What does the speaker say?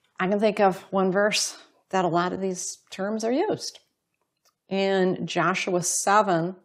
I can think of one verse that a lot of these terms are used in Joshua seven. Uh,